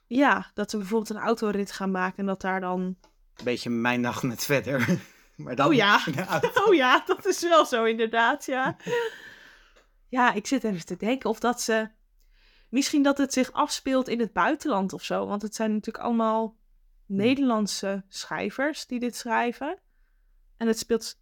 Ja, dat ze bijvoorbeeld een autorit gaan maken en dat daar dan... Een beetje mijn nacht met verder. Maar dan... oh, ja. Met oh ja, dat is wel zo inderdaad, ja. Ja, ik zit even te denken of dat ze... Misschien dat het zich afspeelt in het buitenland of zo. Want het zijn natuurlijk allemaal Nederlandse schrijvers die dit schrijven en het speelt